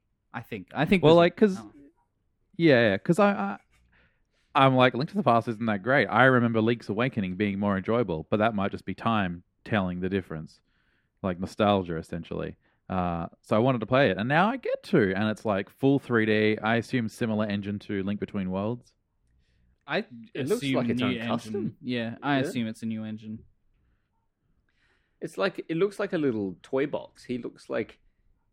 I think I think well was... like cause oh. yeah, yeah cause I, I I'm like Link to the Past isn't that great I remember Link's Awakening being more enjoyable but that might just be time telling the difference like nostalgia essentially Uh so I wanted to play it and now I get to and it's like full 3D I assume similar engine to Link Between Worlds I it assume looks like it's a new own custom. yeah I yeah. assume it's a new engine it's like it looks like a little toy box he looks like